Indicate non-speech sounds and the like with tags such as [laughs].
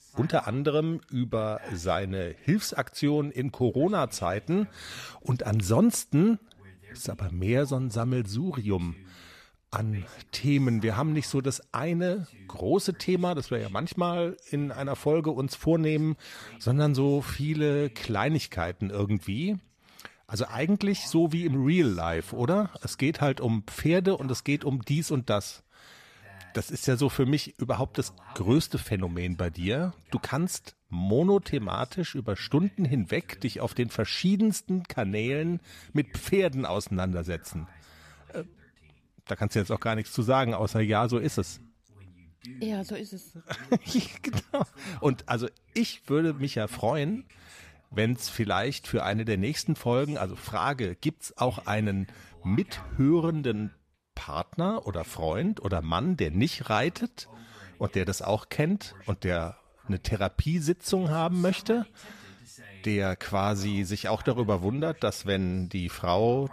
unter anderem über seine Hilfsaktion in Corona-Zeiten. Und ansonsten ist aber mehr so ein Sammelsurium an Themen. Wir haben nicht so das eine große Thema, das wir ja manchmal in einer Folge uns vornehmen, sondern so viele Kleinigkeiten irgendwie. Also eigentlich so wie im Real-Life, oder? Es geht halt um Pferde und es geht um dies und das. Das ist ja so für mich überhaupt das größte Phänomen bei dir. Du kannst monothematisch über Stunden hinweg dich auf den verschiedensten Kanälen mit Pferden auseinandersetzen. Äh, da kannst du jetzt auch gar nichts zu sagen, außer ja, so ist es. Ja, so ist es. [laughs] genau. Und also ich würde mich ja freuen, Wenn's vielleicht für eine der nächsten Folgen, also Frage, gibt's auch einen mithörenden Partner oder Freund oder Mann, der nicht reitet und der das auch kennt und der eine Therapiesitzung haben möchte, der quasi sich auch darüber wundert, dass wenn die Frau